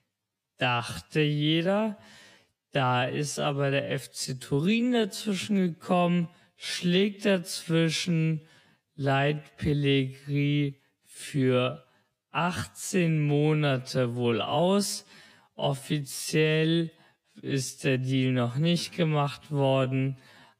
dachte jeder. Da ist aber der FC Turin dazwischen gekommen, schlägt dazwischen, leiht Pellegri für 18 Monate wohl aus. Offiziell ist der Deal noch nicht gemacht worden,